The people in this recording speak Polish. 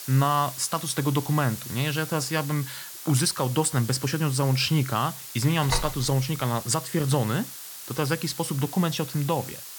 na status tego dokumentu. Nie? Jeżeli teraz ja bym uzyskał dostęp bezpośrednio do załącznika i zmieniam status załącznika na zatwierdzony, to teraz w jaki sposób dokument się o tym dowie?